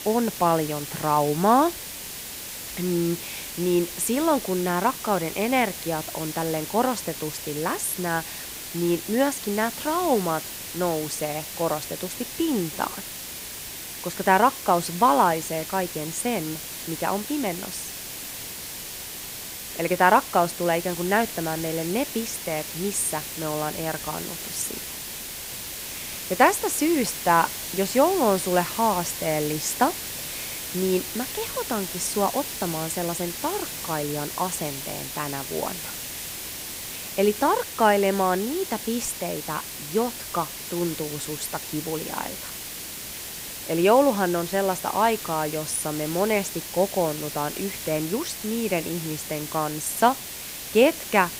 on paljon traumaa, niin silloin kun nämä rakkauden energiat on tälleen korostetusti läsnä, niin myöskin nämä traumat nousee korostetusti pintaan. Koska tämä rakkaus valaisee kaiken sen, mikä on pimennossa. Eli tämä rakkaus tulee ikään kuin näyttämään meille ne pisteet, missä me ollaan erkaannuttu siitä. Ja tästä syystä, jos joulu on sulle haasteellista, niin mä kehotankin sua ottamaan sellaisen tarkkailijan asenteen tänä vuonna. Eli tarkkailemaan niitä pisteitä, jotka tuntuu susta kivuliailta. Eli jouluhan on sellaista aikaa, jossa me monesti kokoonnutaan yhteen just niiden ihmisten kanssa, ketkä